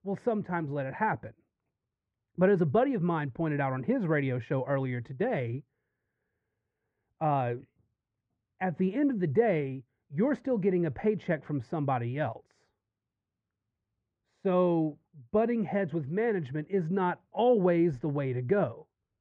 will sometimes let it happen. But as a buddy of mine pointed out on his radio show earlier today, uh at the end of the day, you're still getting a paycheck from somebody else. So, butting heads with management is not always the way to go.